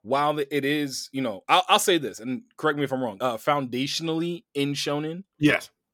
While it is, you know, I'll, I'll say this and correct me if I'm wrong. uh foundationally in shonen, yes.